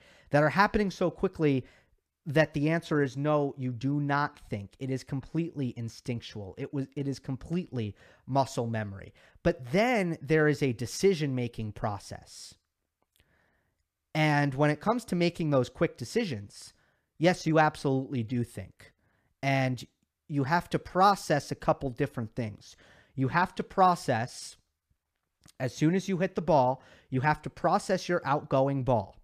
that are happening so quickly that the answer is no you do not think it is completely instinctual it was it is completely muscle memory but then there is a decision making process and when it comes to making those quick decisions yes you absolutely do think and you have to process a couple different things. You have to process, as soon as you hit the ball, you have to process your outgoing ball.